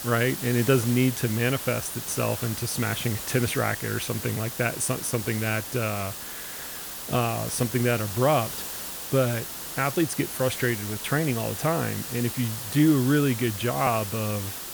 right? And it doesn't need to manifest itself into smashing a tennis racket or something like that. So, something that uh, uh, something that abrupt. But athletes get frustrated with training all the time, and if you do a really good job of